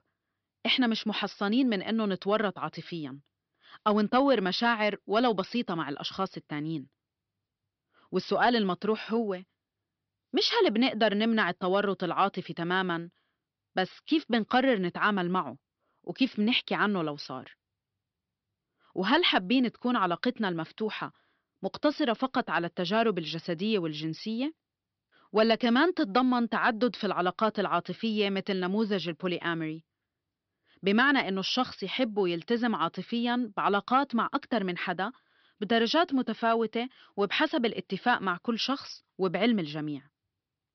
إحنا مش محصنين من إنه نتورط عاطفيا أو نطور مشاعر ولو بسيطة مع الأشخاص التانيين والسؤال المطروح هو مش هل بنقدر نمنع التورط العاطفي تماما؟ بس كيف بنقرر نتعامل معه؟ وكيف بنحكي عنه لو صار؟ وهل حابين تكون علاقتنا المفتوحة مقتصرة فقط على التجارب الجسدية والجنسية؟ ولا كمان تتضمن تعدد في العلاقات العاطفية مثل نموذج البولي آمري؟ بمعنى إنه الشخص يحب ويلتزم عاطفياً بعلاقات مع أكثر من حدا بدرجات متفاوتة وبحسب الإتفاق مع كل شخص وبعلم الجميع.